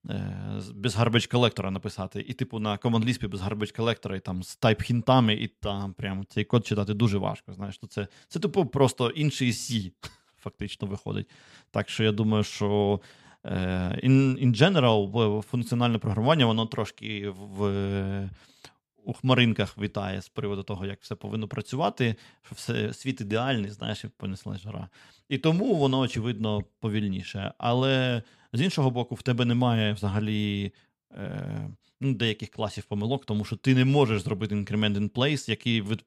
Без гарбеч-колектора написати. І, типу, на команд-ліспі без колектора і там з type хінтами і там прям цей код читати дуже важко. Знаєш, то це, це типу, просто інший Сі фактично виходить. Так що я думаю, що е, in, in general, функціональне програмування, воно трошки в, в у Хмаринках вітає з приводу того, як все повинно працювати. Що все, світ ідеальний, знаєш, і понесла жара. і тому воно, очевидно, повільніше. Але. З іншого боку, в тебе немає взагалі е, деяких класів помилок, тому що ти не можеш зробити increment in place, який